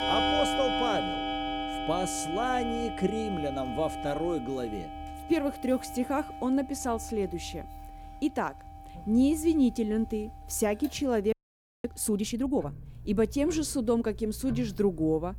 Апостол Павел в послании к Римлянам во второй главе. В первых трех стихах он написал следующее. Итак. Неизвинителен ты, всякий человек, судящий другого, ибо тем же судом, каким судишь другого,